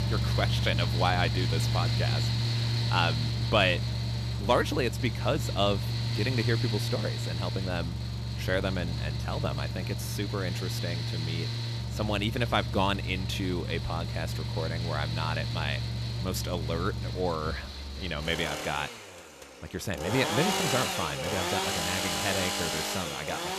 your question of why I do this podcast. Um, but Largely, it's because of getting to hear people's stories and helping them share them and, and tell them. I think it's super interesting to meet someone, even if I've gone into a podcast recording where I'm not at my most alert, or you know, maybe I've got, like you're saying, maybe maybe things aren't fine. Maybe I've got like a nagging headache, or there's some I got